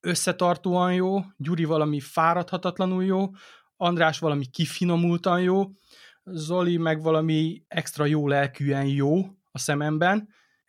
összetartóan jó, Gyuri valami fáradhatatlanul jó, András valami kifinomultan jó, Zoli meg valami extra jó lelkűen jó, a szememben,